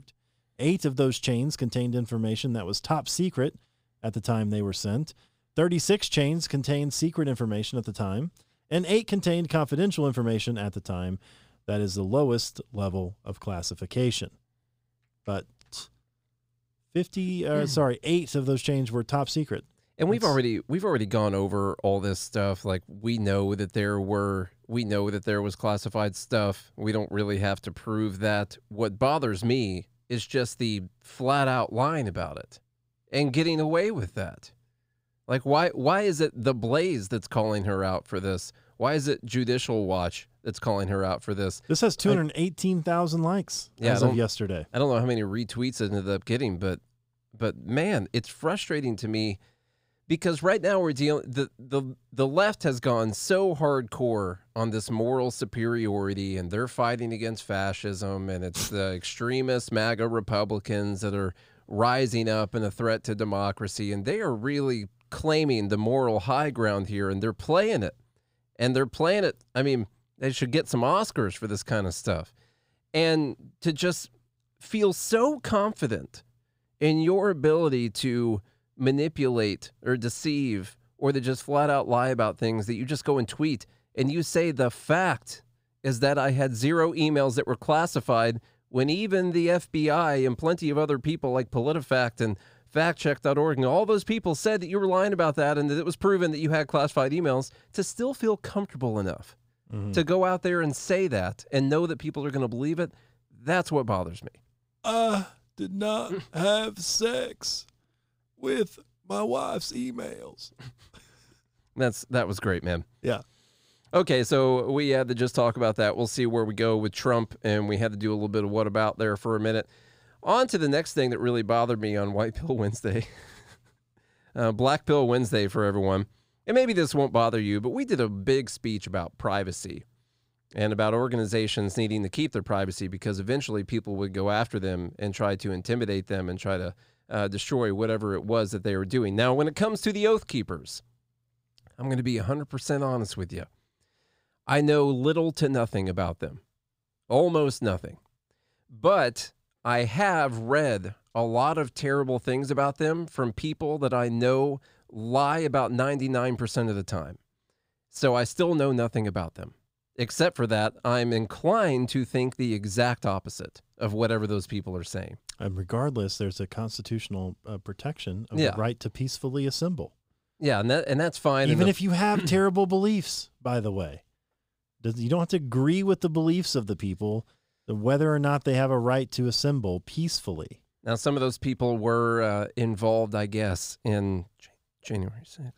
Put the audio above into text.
Eight of those chains contained information that was top secret at the time they were sent, 36 chains contained secret information at the time and eight contained confidential information at the time that is the lowest level of classification but 50 uh, yeah. sorry eight of those chains were top secret and it's, we've already we've already gone over all this stuff like we know that there were we know that there was classified stuff we don't really have to prove that what bothers me is just the flat out line about it and getting away with that like why why is it the Blaze that's calling her out for this? Why is it Judicial Watch that's calling her out for this? This has two hundred and eighteen thousand likes yeah, as of yesterday. I don't know how many retweets it ended up getting, but but man, it's frustrating to me because right now we're dealing the, the the left has gone so hardcore on this moral superiority and they're fighting against fascism and it's the extremist MAGA republicans that are rising up in a threat to democracy and they are really Claiming the moral high ground here, and they're playing it. And they're playing it. I mean, they should get some Oscars for this kind of stuff. And to just feel so confident in your ability to manipulate or deceive, or to just flat out lie about things that you just go and tweet and you say, The fact is that I had zero emails that were classified when even the FBI and plenty of other people like PolitiFact and factcheck.org and all those people said that you were lying about that and that it was proven that you had classified emails to still feel comfortable enough mm-hmm. to go out there and say that and know that people are going to believe it that's what bothers me i did not have sex with my wife's emails that's that was great man yeah okay so we had to just talk about that we'll see where we go with trump and we had to do a little bit of what about there for a minute on to the next thing that really bothered me on White Pill Wednesday. uh, Black Pill Wednesday for everyone. And maybe this won't bother you, but we did a big speech about privacy and about organizations needing to keep their privacy because eventually people would go after them and try to intimidate them and try to uh, destroy whatever it was that they were doing. Now, when it comes to the oath keepers, I'm going to be 100% honest with you. I know little to nothing about them, almost nothing. But. I have read a lot of terrible things about them from people that I know lie about ninety nine percent of the time, so I still know nothing about them, except for that I'm inclined to think the exact opposite of whatever those people are saying. And regardless, there's a constitutional uh, protection of the yeah. right to peacefully assemble. Yeah, and that, and that's fine. Even enough. if you have terrible beliefs, by the way, you don't have to agree with the beliefs of the people. Whether or not they have a right to assemble peacefully. Now, some of those people were uh, involved, I guess, in G- January 6th.